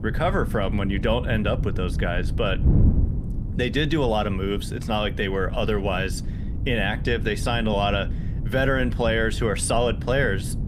recover from when you don't end up with those guys but they did do a lot of moves it's not like they were otherwise inactive they signed a lot of veteran players who are solid players